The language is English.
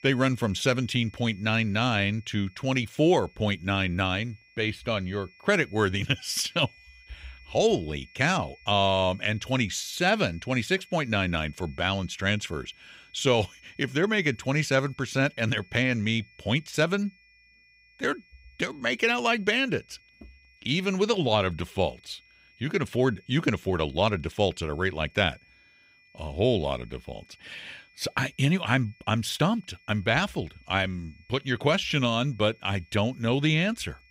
They run from 17.99 to 24.99 based on your credit worthiness. so holy cow. Um, and 27 26.99 for balance transfers. So if they're making 27% and they're paying me 0.7, they're they're making out like bandits, even with a lot of defaults. You can afford you can afford a lot of defaults at a rate like that. A whole lot of defaults. So I, anyway, I'm, I'm stumped. I'm baffled. I'm putting your question on, but I don't know the answer.